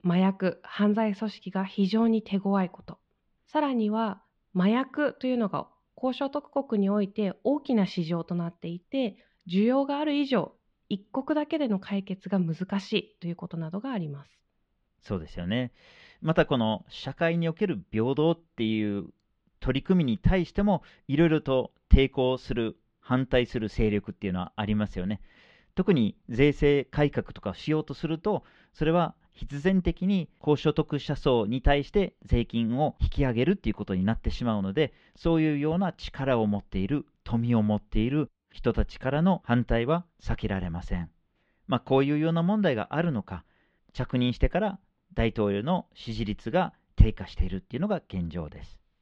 麻薬、犯罪組織が非常に手強いこと。さらには、麻薬というのが、高所得国において大きな市場となっていて需要がある以上一国だけでの解決が難しいということなどがありますそうですよねまたこの社会における平等っていう取り組みに対してもいろいろと抵抗する反対する勢力っていうのはありますよね特に税制改革とかしようとするとそれは必然的に高所得者層に対して税金を引き上げるっていうことになってしまうのでそういうような力を持っている富を持っている人たちからの反対は避けられませんまあこういうような問題があるのか着任してから大統領の支持率が低下しているっていうのが現状です